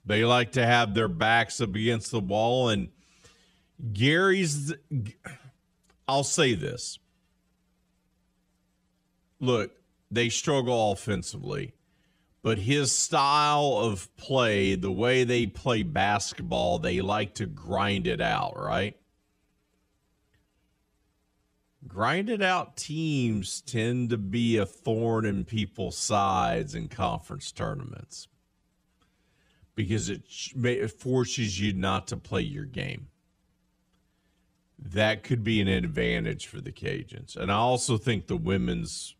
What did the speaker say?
they like to have their backs up against the wall. And Gary's—I'll say this: Look, they struggle offensively, but his style of play, the way they play basketball, they like to grind it out, right? Grinded out teams tend to be a thorn in people's sides in conference tournaments because it forces you not to play your game. That could be an advantage for the Cajuns. And I also think the women's